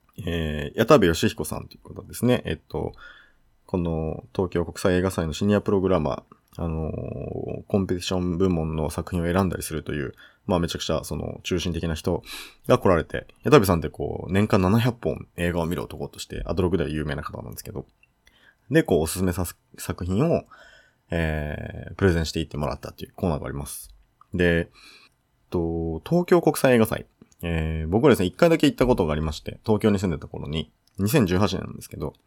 えー、ヤタよしひこさんということですね。えっと、この東京国際映画祭のシニアプログラマー、あのー、コンペティション部門の作品を選んだりするという、まあめちゃくちゃその中心的な人が来られて、ヤ田部さんってこう、年間700本映画を見る男として、アドログでは有名な方なんですけど、で、こう、おすすめさす作品を、えー、プレゼンしていってもらったっていうコーナーがあります。で、えっと、東京国際映画祭。えー、僕はですね、一回だけ行ったことがありまして、東京に住んでた頃に、2018年なんですけど